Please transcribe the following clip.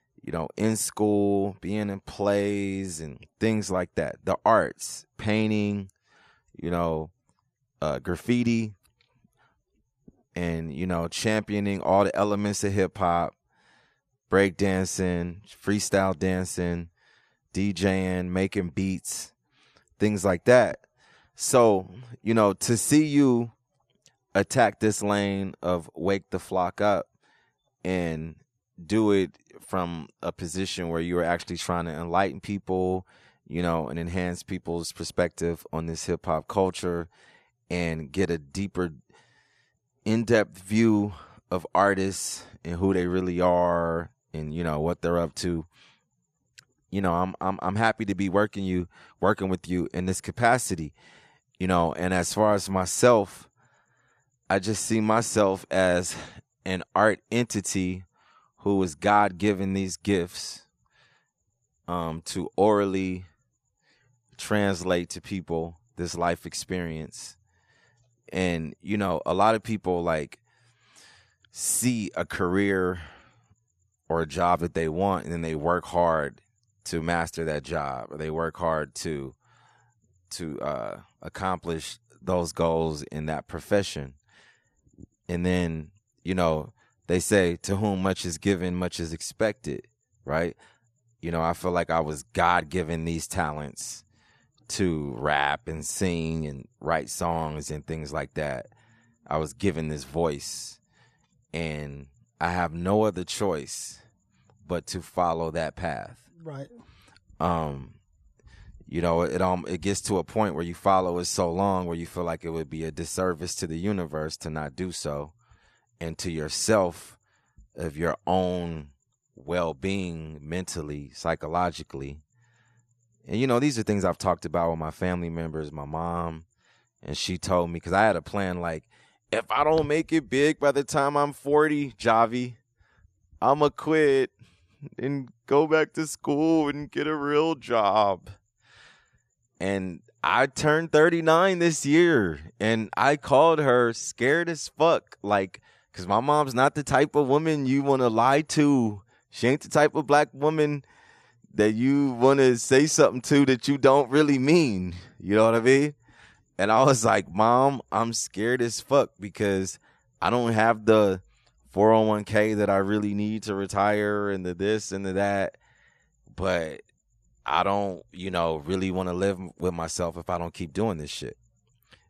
you know, in school, being in plays and things like that. The arts, painting, you know, uh, graffiti and you know championing all the elements of hip hop breakdancing freestyle dancing djing making beats things like that so you know to see you attack this lane of wake the flock up and do it from a position where you are actually trying to enlighten people you know and enhance people's perspective on this hip hop culture and get a deeper in-depth view of artists and who they really are and you know what they're up to. you know, I'm, I'm, I'm happy to be working you, working with you in this capacity. you know, and as far as myself, I just see myself as an art entity who is God-given these gifts um, to orally translate to people this life experience and you know a lot of people like see a career or a job that they want and then they work hard to master that job or they work hard to to uh accomplish those goals in that profession and then you know they say to whom much is given much is expected right you know i feel like i was god given these talents to rap and sing and write songs and things like that. I was given this voice and I have no other choice but to follow that path. Right. Um you know, it um it gets to a point where you follow it so long where you feel like it would be a disservice to the universe to not do so and to yourself of your own well-being mentally, psychologically. And you know, these are things I've talked about with my family members, my mom. And she told me, because I had a plan like, if I don't make it big by the time I'm 40, Javi, I'm going to quit and go back to school and get a real job. And I turned 39 this year. And I called her scared as fuck. Like, because my mom's not the type of woman you want to lie to. She ain't the type of black woman. That you want to say something to that you don't really mean. You know what I mean? And I was like, Mom, I'm scared as fuck because I don't have the 401k that I really need to retire and the this and the that. But I don't, you know, really want to live m- with myself if I don't keep doing this shit.